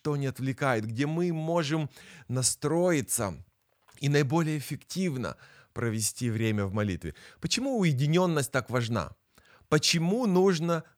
не отвлекает, где мы можем настроиться и наиболее эффективно, провести время в молитве. Почему уединенность так важна? Почему нужно